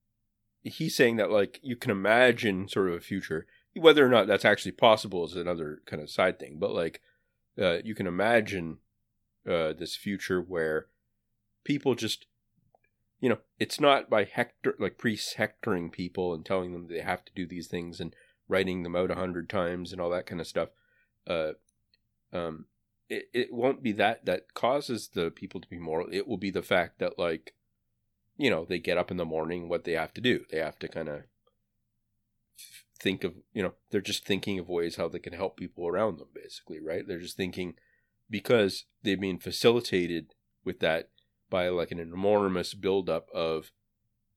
uh he's saying that like you can imagine sort of a future whether or not that's actually possible is another kind of side thing but like uh you can imagine uh this future where people just you know it's not by hector like priests hectoring people and telling them they have to do these things and Writing them out a hundred times and all that kind of stuff, uh, um, it it won't be that that causes the people to be moral. It will be the fact that like, you know, they get up in the morning, what they have to do, they have to kind of think of, you know, they're just thinking of ways how they can help people around them, basically, right? They're just thinking because they've been facilitated with that by like an enormous buildup of